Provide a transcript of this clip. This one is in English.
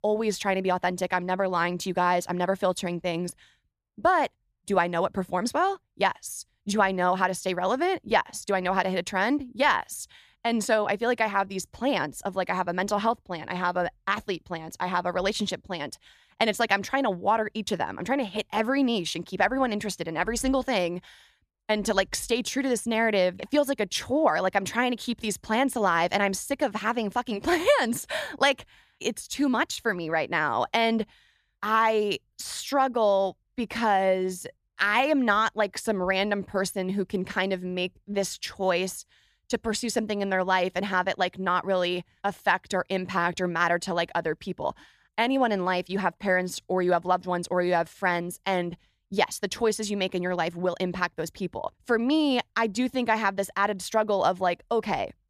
always trying to be authentic i'm never lying to you guys i'm never filtering things but do i know what performs well yes do i know how to stay relevant yes do i know how to hit a trend yes and so i feel like i have these plants of like i have a mental health plant i have an athlete plant i have a relationship plant and it's like i'm trying to water each of them i'm trying to hit every niche and keep everyone interested in every single thing and to like stay true to this narrative, it feels like a chore. Like, I'm trying to keep these plants alive and I'm sick of having fucking plants. like, it's too much for me right now. And I struggle because I am not like some random person who can kind of make this choice to pursue something in their life and have it like not really affect or impact or matter to like other people. Anyone in life, you have parents or you have loved ones or you have friends and Yes, the choices you make in your life will impact those people. For me, I do think I have this added struggle of like, okay,